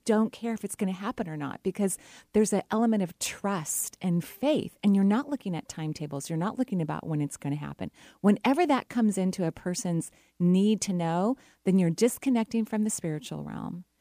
don't care if it's going to happen or not, because there's an element of trust and faith, and you're not looking at timetables. You're not looking about when it's going to happen. Whenever that comes into a person's need to know, then you're disconnecting from the spiritual realm.